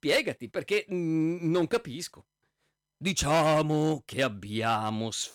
perché non capisco. Diciamo che abbiamo